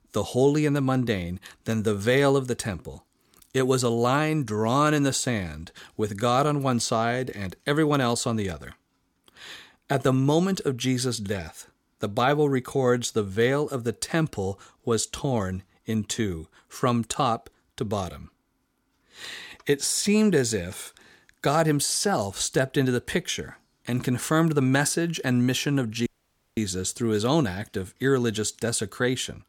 the holy and the mundane, than the veil of the Temple. It was a line drawn in the sand with God on one side and everyone else on the other. At the moment of Jesus' death, the Bible records the veil of the temple was torn in two from top to bottom. It seemed as if God Himself stepped into the picture and confirmed the message and mission of Jesus through His own act of irreligious desecration.